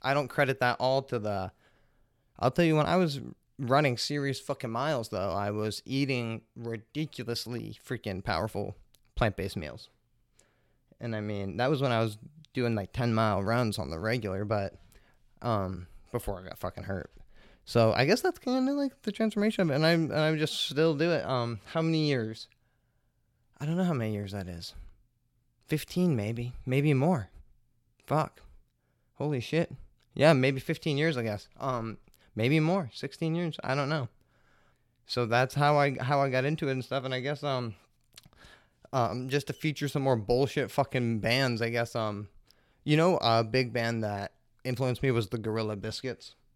i don't credit that all to the i'll tell you when i was Running serious fucking miles though. I was eating ridiculously freaking powerful plant-based meals and I mean that was when I was doing like 10 mile runs on the regular but Um before I got fucking hurt So I guess that's kind of like the transformation of it, and i'm and I just still do it. Um, how many years? I don't know how many years that is 15 maybe maybe more fuck Holy shit. Yeah, maybe 15 years I guess. Um Maybe more, sixteen years. I don't know. So that's how I how I got into it and stuff. And I guess um, um, just to feature some more bullshit fucking bands. I guess um you know a big band that influenced me was the Gorilla Biscuits.